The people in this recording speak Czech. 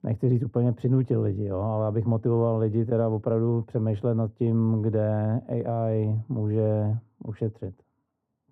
nechci říct úplně přinutil lidi, jo, ale abych motivoval lidi teda opravdu přemýšlet nad tím, kde AI může ušetřit.